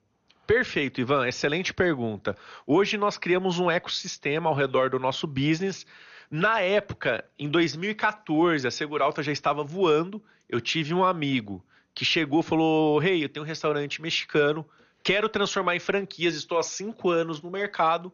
Perfeito Ivan, excelente pergunta. Hoje nós criamos um ecossistema ao redor do nosso business. Na época, em 2014, a Seguralta já estava voando. Eu tive um amigo que chegou, falou: "Rei, hey, eu tenho um restaurante mexicano." Quero transformar em franquias. Estou há cinco anos no mercado.